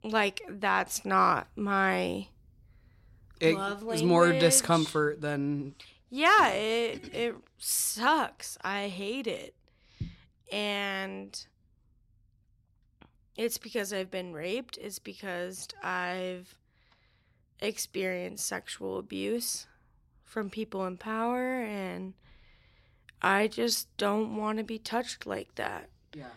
like that's not my it love is more discomfort than yeah it it sucks i hate it and it's because i've been raped it's because i've experienced sexual abuse from people in power and i just don't want to be touched like that yeah